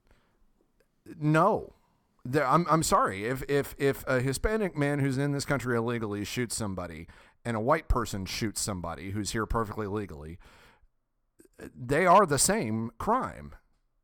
no i'm sorry, if, if, if a hispanic man who's in this country illegally shoots somebody and a white person shoots somebody who's here perfectly legally, they are the same crime.